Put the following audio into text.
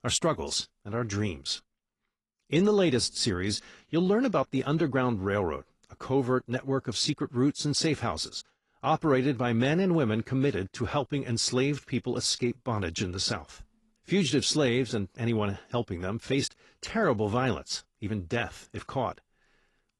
our struggles, and our dreams. In the latest series, you'll learn about the Underground Railroad, a covert network of secret routes and safe houses operated by men and women committed to helping enslaved people escape bondage in the South. Fugitive slaves and anyone helping them faced terrible violence, even death if caught.